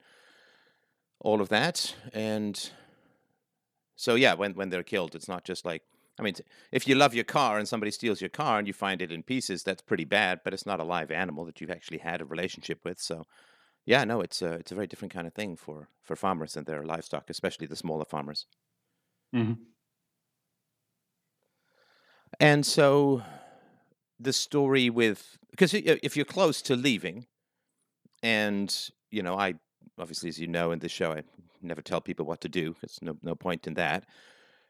all of that. And so, yeah, when when they're killed, it's not just like. I mean, if you love your car and somebody steals your car and you find it in pieces, that's pretty bad. But it's not a live animal that you've actually had a relationship with, so. Yeah, no, it's a, it's a very different kind of thing for, for farmers and their livestock, especially the smaller farmers. Mm-hmm. And so the story with, because if you're close to leaving, and, you know, I obviously, as you know in this show, I never tell people what to do. There's no, no point in that.